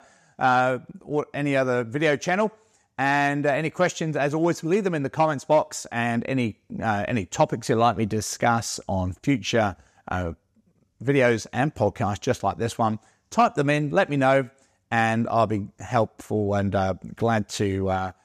or any other video channel. And uh, any questions, as always, leave them in the comments box. And any, uh, any topics you'd like me to discuss on future uh, videos and podcasts, just like this one, type them in, let me know, and I'll be helpful and uh, glad, to,